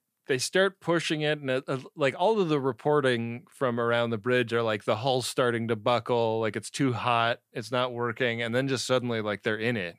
they start pushing it, and uh, like all of the reporting from around the bridge are like the hulls starting to buckle, like it's too hot, it's not working, and then just suddenly like they're in it,